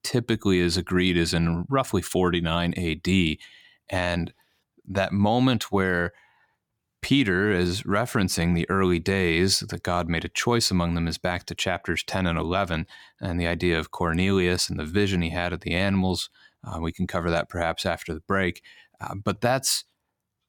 typically is agreed is in roughly forty nine A.D. And that moment where Peter is referencing the early days that God made a choice among them is back to chapters ten and eleven, and the idea of Cornelius and the vision he had of the animals. Uh, we can cover that perhaps after the break, uh, but that's.